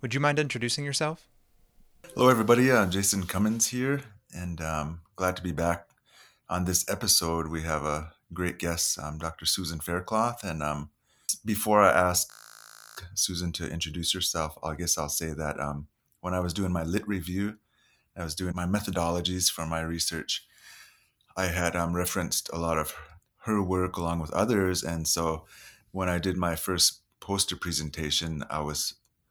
would you mind introducing yourself hello everybody uh, Jason Cummins here and um, glad to be back on this episode we have a great guest um, dr susan faircloth and um, before i ask susan to introduce herself i guess i'll say that um, when i was doing my lit review i was doing my methodologies for my research i had um, referenced a lot of her work along with others and so when i did my first poster presentation i was